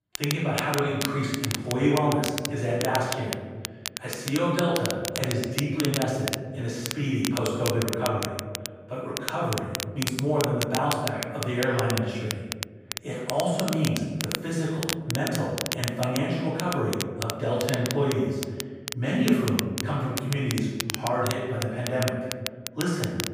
thinking about how to increase employee wellness is Ed Bastian. As CEO of Delta, Ed is deeply invested in a speedy post COVID recovery. But recovery means more than the bounce back of the airline industry. It also means the physical, mental, and financial recovery of Delta employees, many of whom come from communities hard hit by the pandemic. Listen